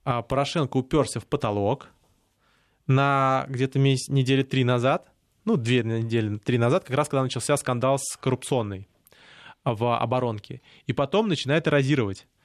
Порошенко уперся в потолок на где-то месяц, недели три назад ну, две недели, три назад, как раз когда начался скандал с коррупционной в оборонке. И потом начинает эрозировать.